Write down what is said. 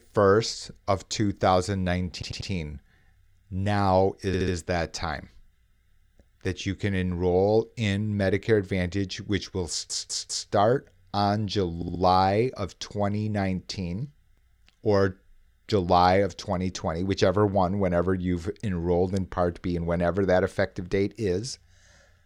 1st of 2019 now is that time that you can enroll in Medicare Advantage which will start on July of 2019 or July of 2020 whichever one whenever you've enrolled in part B and whenever that effective date is